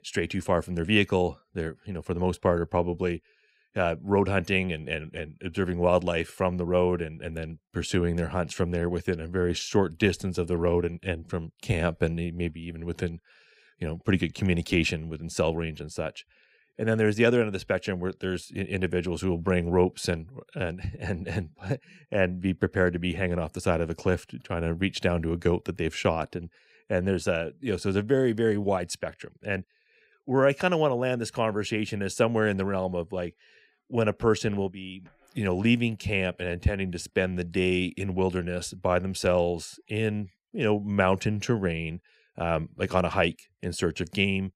straight too far from their vehicle. They you know for the most part are probably uh, road hunting and, and, and observing wildlife from the road and, and then pursuing their hunts from there within a very short distance of the road and, and from camp and maybe even within you know pretty good communication within cell range and such. And then there's the other end of the spectrum where there's individuals who will bring ropes and and and and, and be prepared to be hanging off the side of a cliff to, trying to reach down to a goat that they've shot. and and there's a you know so there's a very, very wide spectrum. And where I kind of want to land this conversation is somewhere in the realm of like when a person will be, you know leaving camp and intending to spend the day in wilderness by themselves in you know mountain terrain, um, like on a hike in search of game.